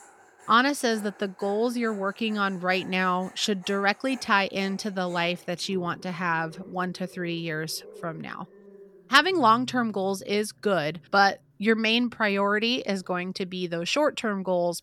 Anna says that the goals you're working on right now should directly tie into the life that you want to have one to three years from now. Having long term goals is good, but your main priority is going to be those short term goals